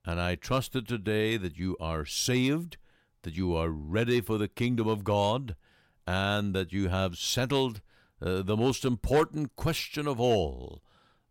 And I trust that today that you are saved, that you are ready for the kingdom of God, and that you have settled uh, the most important question of all,